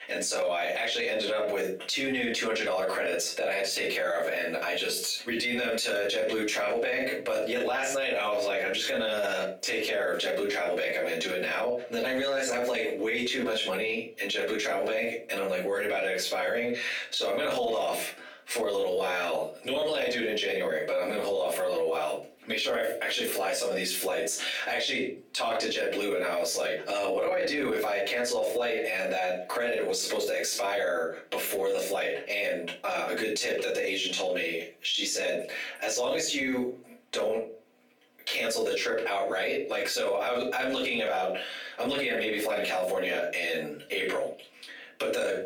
and so I actually ended up with two new $200 credits that I had to take care of and I just redeemed them to JetBlue Travel Bank but yet last night I was like I'm just going to take care of JetBlue Travel Bank I'm going to do it now and then I realized I have like way too much money in JetBlue Travel Bank and I'm like worried about it expiring so I'm going to hold off for a little while normally I do it in January but I'm going to hold off for a little while make sure I actually fly some of these flights I actually talked to jetblue and i was like uh, what do i do if i cancel a flight and that credit was supposed to expire before the flight and uh, a good tip that the agent told me she said as long as you don't cancel the trip outright like so I w- i'm looking about i'm looking at maybe flying to california in april but the